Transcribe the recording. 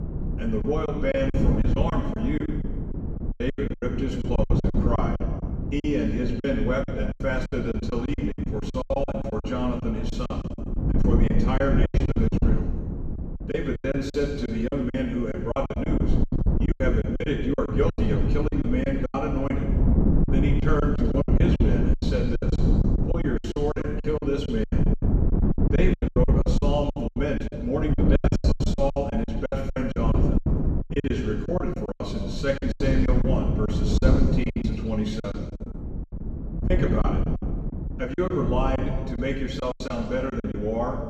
and the royal band from his arm for you. David ripped his clothes and cried he and his men wept and fasted until evening for saul and for jonathan his son and for the entire nation of israel david then said to the young man who had brought the news. you have admitted you are guilty of killing the man god anointed then he turned to one of his men and said this pull your sword and kill this man david wrote a psalm of lament mourning the deaths of saul and his best friend jonathan it is recorded for us in second samuel one verses seventeen to twenty seven. Think about it. Have you ever lied to make yourself sound better than you are